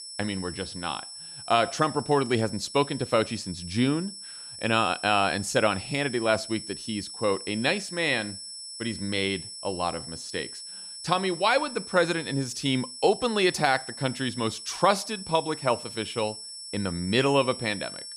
I mean, we're just not. Uh, Trump reportedly hasn't spoken to Fauci since June. And, uh, uh, and said on Hannity last week that he's quote a nice man, but he's made a lot of mistakes. Tommy, why would the president and his team openly attack the country's most trusted public health official in the middle of a pandemic?